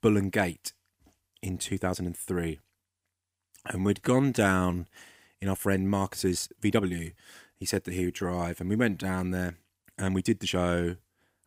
bull and gate in 2003 and we'd gone down in our friend Marcus's VW, he said that he would drive, and we went down there and we did the show.